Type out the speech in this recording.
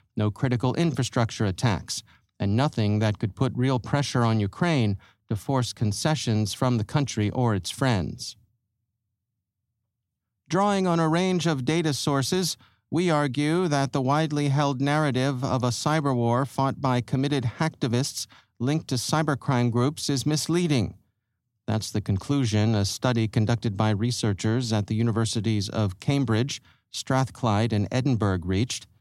No critical infrastructure attacks, and nothing that could put real pressure on Ukraine to force concessions from the country or its friends. Drawing on a range of data sources, we argue that the widely held narrative of a cyber war fought by committed hacktivists linked to cybercrime groups is misleading. That's the conclusion a study conducted by researchers at the universities of Cambridge, Strathclyde, and Edinburgh reached.